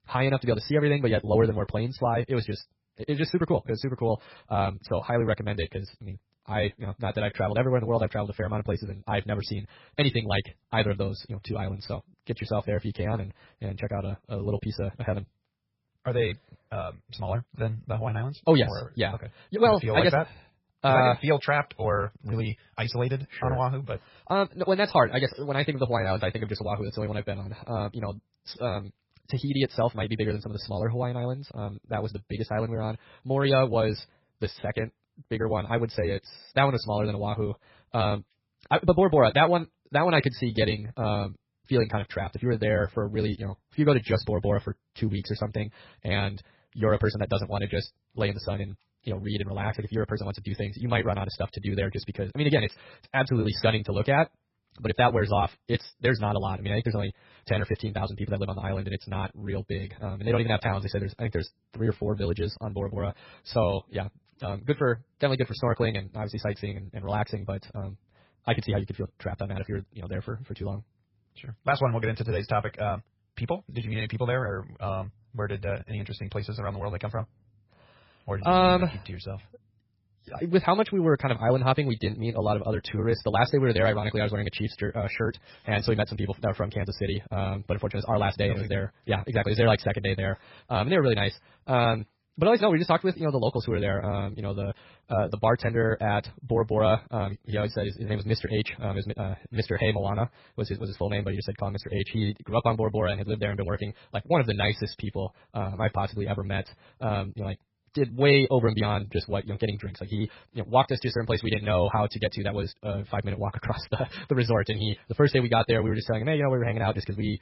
high enough to be able to see everything, but yet lower than where planes fly. It was just, it, it was just super cool. It was super cool um so highly recommend it because i mean i you know not that i've traveled everywhere in the world i've traveled a fair amount of places and i've never seen anything like either of those you know two islands so get yourself there if you can and and check out a, a little piece of, of heaven are they um, smaller than the hawaiian islands oh yes or, yeah okay yeah, well Does it feel I like guess, that uh, i didn't feel trapped or Really isolated sure. on Oahu, but um, no, when that's hard. I guess when I think of the Hawaiian Islands, I think of just Oahu, that's the only one I've been on. Um, you know, um, Tahiti itself might be bigger than some of the smaller Hawaiian Islands. Um, that was the biggest island we were on. Moria was the second bigger one. I would say it's that one was smaller than Oahu. Um, I but Bora, Bora that one that one i could see getting um, feeling kind of trapped if you were there for a really you know if you go to just bora bora for two weeks or something and you're a person that doesn't want to just lay in the sun and you know read and relax like if you're a person that wants to do things you might run out of stuff to do there just because i mean again it's it's absolutely stunning to look at but if that wears off it's there's not a lot i mean i think there's only 10 or 15,000 people that live on the island and it's not real big. Um, and they don't even have towns. They say there's, I think there's three or four villages on Bora Bora. So yeah. Um, good for definitely good for snorkeling and obviously sightseeing and, and, relaxing. But, um, I could see how you could feel trapped on that if you're, you know, there for, for too long. Sure. Last one. And we'll get into today's topic. Um, people, did you meet any people there or, um, where did uh, any interesting places around the world? They come from, or did you um, keep to yourself? With how much we were kind of island hopping, we didn't meet a lot of other tourists. The last day we were there, ironically, I was wearing a Chiefs shirt, uh, shirt. and so we met some people that were from Kansas City. Um, but unfortunately, it was our last day, I'll and it was you. there. Yeah, exactly. It was their like second day there, um, and they were really nice. Um, but always know We just talked with you know the locals who were there. Um, you know the uh, the bartender at Bora Bora. Um, he always said his, his name was Mr. H. Um, it was uh, Mr. Hey Moana was his was his full name, but he just said call him Mr. H. He grew up on Bora Bora and had lived there and been working like one of the nicest people um, I've possibly ever met. Um, you know, like. Did way over and beyond just what you know, getting drinks. Like he, you know, walked us to a certain place we didn't know how to get to. That was a five-minute walk across the, the resort. And he, the first day we got there, we were just telling him, hey, you know, we're hanging out just because we